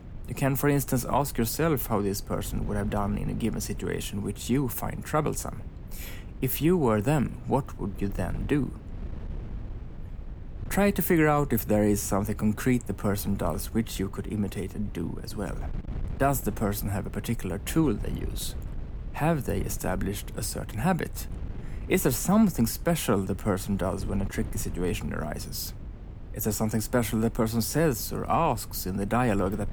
You can, for instance, ask yourself how this person would have done in a given situation which you find troublesome. If you were them, what would you then do? Try to figure out if there is something concrete the person does which you could imitate and do as well. Does the person have a particular tool they use? Have they established a certain habit? Is there something special the person does when a tricky situation arises? Is there something special the person says or asks in the dialogue that